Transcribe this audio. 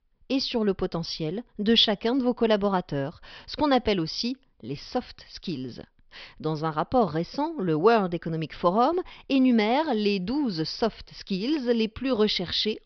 et sur le potentiel de chacun de vos collaborateurs, ce qu'on appelle aussi les soft skills. Dans un rapport récent, le World Economic Forum énumère les 12 soft skills les plus recherchés